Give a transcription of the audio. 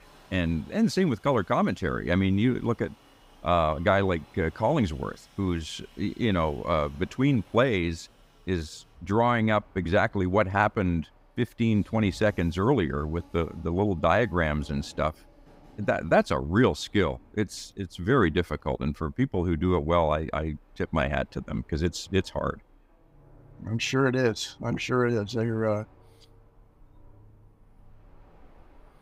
And, and same with color commentary. I mean, you look at uh, a guy like, uh, Collingsworth who's, you know, uh, between plays is drawing up exactly what happened 15, 20 seconds earlier with the, the little diagrams and stuff that that's a real skill. It's, it's very difficult. And for people who do it well, I, I, Tip my hat to them because it's it's hard. I'm sure it is. I'm sure it is. Uh...